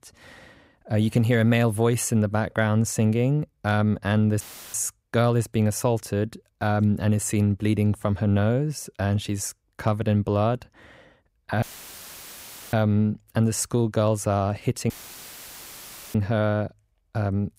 uh, you can hear a male voice in the background singing um, and this girl is being assaulted um, and is seen bleeding from her nose and she's covered in blood um, and the schoolgirls are hitting her um,